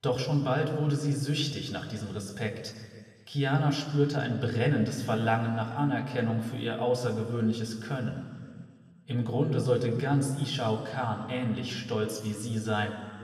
Doch schon bald wurde sie süchtig nach diesem Respekt. Kiana spürte ein brennendes Verlangen nach Anerkennung für ihr außergewöhnliches Können. Im Grunde sollte ganz Ishao Kahn ähnlich stolz wie sie sein,